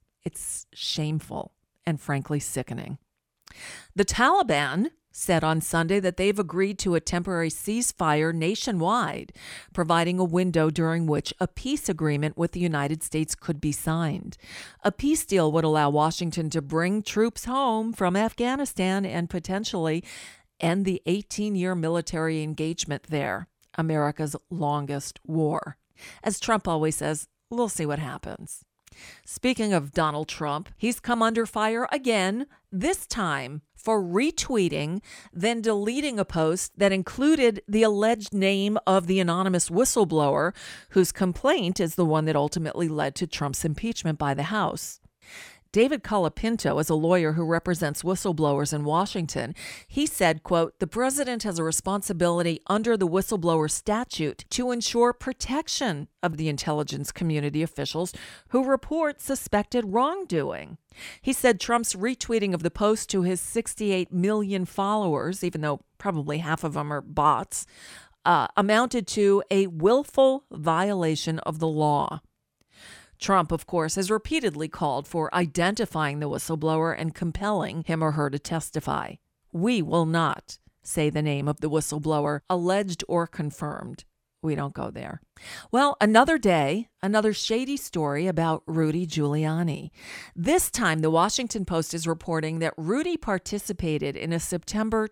It's shameful and frankly sickening. The Taliban Said on Sunday that they've agreed to a temporary ceasefire nationwide, providing a window during which a peace agreement with the United States could be signed. A peace deal would allow Washington to bring troops home from Afghanistan and potentially end the 18 year military engagement there, America's longest war. As Trump always says, we'll see what happens. Speaking of Donald Trump, he's come under fire again, this time for retweeting, then deleting a post that included the alleged name of the anonymous whistleblower whose complaint is the one that ultimately led to Trump's impeachment by the House david calapinto is a lawyer who represents whistleblowers in washington he said quote, the president has a responsibility under the whistleblower statute to ensure protection of the intelligence community officials who report suspected wrongdoing he said trump's retweeting of the post to his 68 million followers even though probably half of them are bots uh, amounted to a willful violation of the law Trump, of course, has repeatedly called for identifying the whistleblower and compelling him or her to testify. We will not say the name of the whistleblower, alleged or confirmed. We don't go there. Well, another day, another shady story about Rudy Giuliani. This time, The Washington Post is reporting that Rudy participated in a September